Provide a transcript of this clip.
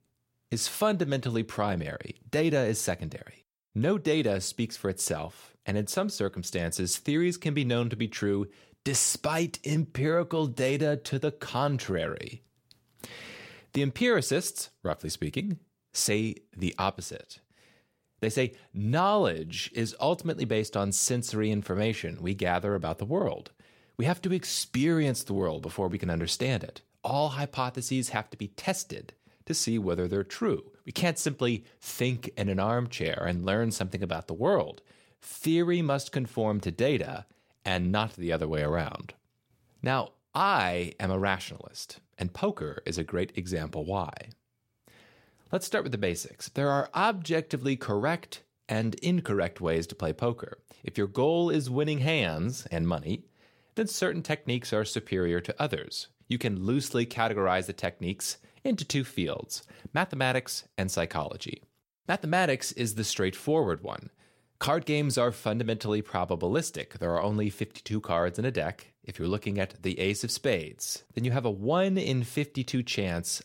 is fundamentally primary, data is secondary. No data speaks for itself, and in some circumstances, theories can be known to be true despite empirical data to the contrary. The empiricists, roughly speaking, say the opposite. They say knowledge is ultimately based on sensory information we gather about the world. We have to experience the world before we can understand it. All hypotheses have to be tested to see whether they're true. We can't simply think in an armchair and learn something about the world. Theory must conform to data and not the other way around. Now, I am a rationalist. And poker is a great example why. Let's start with the basics. There are objectively correct and incorrect ways to play poker. If your goal is winning hands and money, then certain techniques are superior to others. You can loosely categorize the techniques into two fields mathematics and psychology. Mathematics is the straightforward one. Card games are fundamentally probabilistic, there are only 52 cards in a deck. If you're looking at the Ace of Spades, then you have a 1 in 52 chance